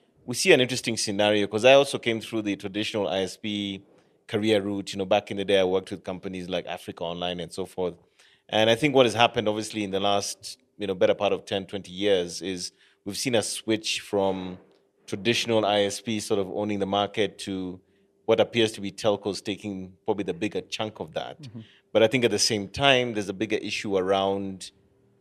we see an interesting scenario because i also came through the traditional isp career route you know back in the day i worked with companies like africa online and so forth and i think what has happened obviously in the last you know better part of 10 20 years is we've seen a switch from traditional isp sort of owning the market to what appears to be telcos taking probably the bigger chunk of that. Mm-hmm. But I think at the same time, there's a bigger issue around